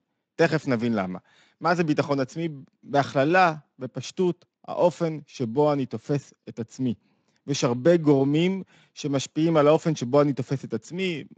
תכף נבין למה. מה זה ביטחון עצמי? בהכללה, בפשטות, האופן שבו אני תופס את עצמי. ויש הרבה גורמים שמשפיעים על האופן שבו אני תופס את עצמי,